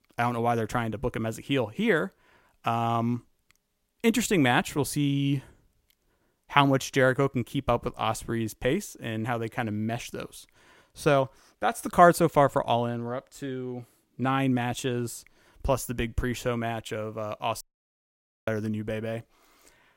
I don't know why they're trying to book him as a heel here um interesting match we'll see how much Jericho can keep up with Osprey's pace and how they kind of mesh those so that's the card so far for all in we're up to nine matches plus the big pre-show match of uh, Aussie Better Than You Bebe